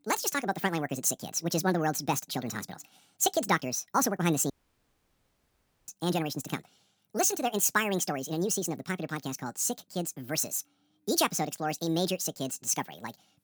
Let's just talk about the frontline workers at SickKids, which is one of the world's best children's hospitals. Sick Kids Doctors also work behind the scenes and generations to come. Listen to their inspiring stories in a new season of the popular podcast called Sick Kids Versus. Each episode explores a major Sick Kids discovery, like,